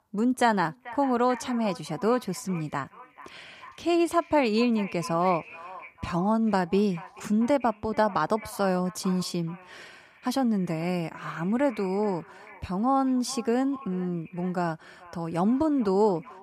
문자나 콩으로 참여해주셔도 좋습니다. K4821님께서 병원 밥이 군대 밥보다 맛없어요. 진심. 하셨는데, 아무래도. 병원식은, 음, 뭔가 더 염분도